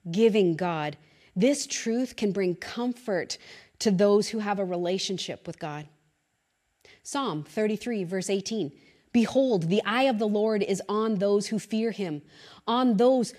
giving God, this truth can bring comfort to those who have a relationship with god psalm 33 verse 18 behold the eye of the lord is on those who fear him on those